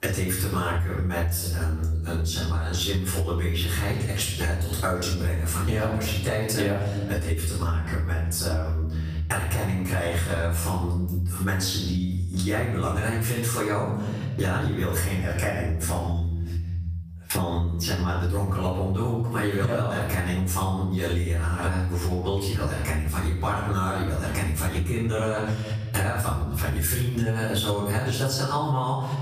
Het heeft te maken met een, een, zeg maar een zinvolle bezigheid. Het tot uiting brengen van je ja. capaciteiten. Ja. Het heeft te maken met um, erkenning krijgen van mensen die jij belangrijk vindt voor jou. Ja, je wil geen erkenning van van zeg maar de dronken lap om de hoek. Maar je wil ja. wel erkenning van je leraren bijvoorbeeld. Je wil erkenning van je partner. Je wil erkenning van je kinderen, hè, van, van je vrienden. En zo, hè. Dus dat zijn allemaal